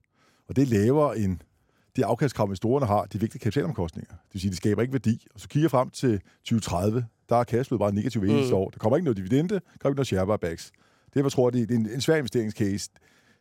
Og det laver en det afkastkrav, investorerne har, de vigtige kapitalomkostninger. Det vil sige, at de skaber ikke værdi. Og så kigger frem til 2030, der er kastet bare negativ mm. Der kommer ikke noget dividende, der kommer ikke noget sharebar Derfor tror jeg, det er en svær investeringscase.